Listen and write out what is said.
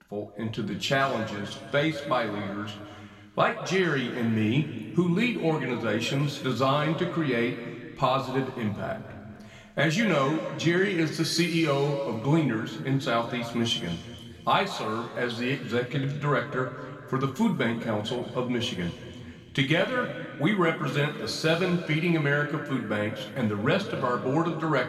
into the challenges faced by leaders like jerry and me who lead organizations designed to create positive impact as you know jerry is the ceo of gleaners in southeast michigan i serve as the executive director for the food bank council of michigan together we represent the seven feeding america food banks and the rest of our board of